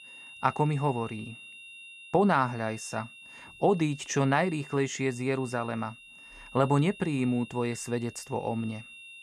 ako mi hovorí Ponáhľaj sa, odíď čo najrýchlejšie z Jeruzalema, lebo nepríjmú tvoje svedectvo o mne.